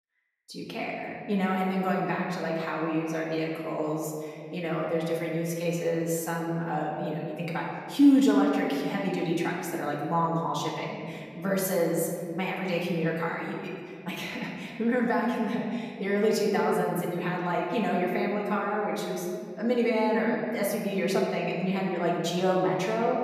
do you care you know and then going back to like how we use our vehicles you know there's different use cases some uh, you know you think about huge electric heavy duty trucks that are like long haul shipping versus my everyday commuter car you, you, like I remember back in the, the early 2000s and you had like you know your family car which was a minivan or a suv or something and then you had your like geo metro